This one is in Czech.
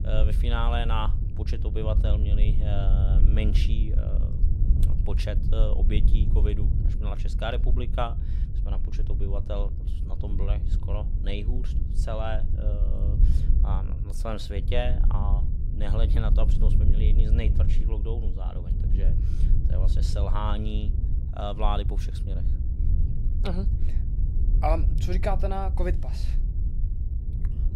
ve finále na počet obyvatel měli menší počet obětí covidu, než měla Česká republika. Jsme na počet obyvatel, na tom byli skoro nejhůř v celé, na celém světě a nehledně na to, a přitom jsme měli jedný z nejtvrdších lockdownů zároveň, takže to je vlastně selhání vlády po všech směrech. Aha. A co říkáte na covid pas?